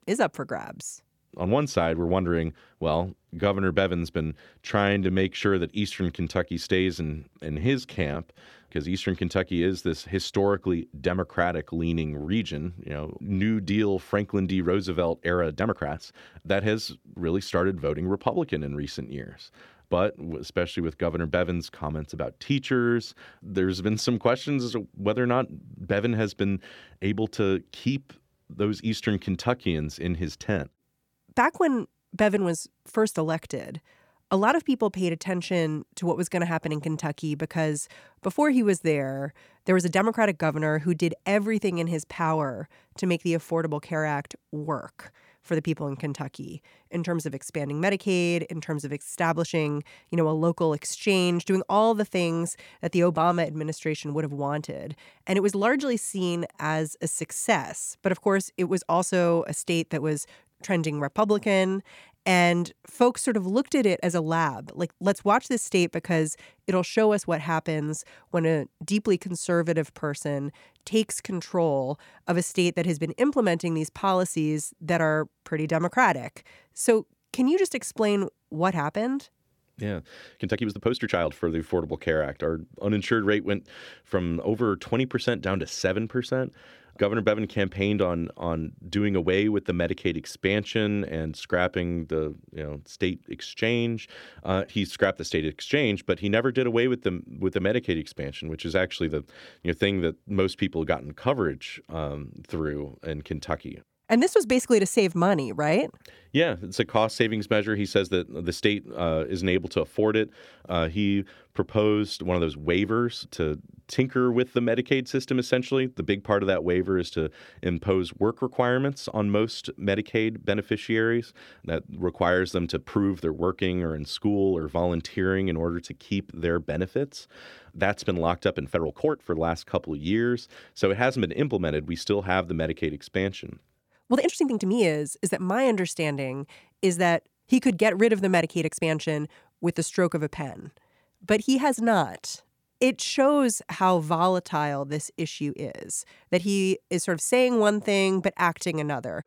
is up for grabs. On one side, we're wondering, well, Governor Bevin's been trying to make sure that Eastern Kentucky stays in, in his camp because Eastern Kentucky is this historically democratic-leaning region, you know, New Deal Franklin D. Roosevelt-era Democrats that has really started voting Republican in recent years. But especially with Governor Bevin's comments about teachers, there's been some questions as to whether or not Bevin has been able to keep those Eastern Kentuckians in his tent. Back when Bevan was first elected, a lot of people paid attention to what was going to happen in Kentucky because before he was there, there was a Democratic governor who did everything in his power to make the Affordable Care Act work for the people in Kentucky in terms of expanding Medicaid, in terms of establishing, you know, a local exchange, doing all the things that the Obama administration would have wanted. And it was largely seen as a success. But of course, it was also a state that was, trending republican and folks sort of looked at it as a lab like let's watch this state because it'll show us what happens when a deeply conservative person takes control of a state that has been implementing these policies that are pretty democratic so can you just explain what happened yeah. Kentucky was the poster child for the Affordable Care Act. Our uninsured rate went from over 20 percent down to 7 percent. Governor Bevin campaigned on on doing away with the Medicaid expansion and scrapping the you know state exchange. Uh, he scrapped the state exchange, but he never did away with the with the Medicaid expansion, which is actually the you know, thing that most people have gotten coverage um, through in Kentucky. And this was basically to save money, right? Yeah, it's a cost savings measure. He says that the state uh, isn't able to afford it. Uh, he proposed one of those waivers to tinker with the Medicaid system, essentially. The big part of that waiver is to impose work requirements on most Medicaid beneficiaries that requires them to prove they're working or in school or volunteering in order to keep their benefits. That's been locked up in federal court for the last couple of years. So it hasn't been implemented. We still have the Medicaid expansion. Well, the interesting thing to me is is that my understanding is that he could get rid of the Medicaid expansion with the stroke of a pen, but he has not. It shows how volatile this issue is. That he is sort of saying one thing but acting another.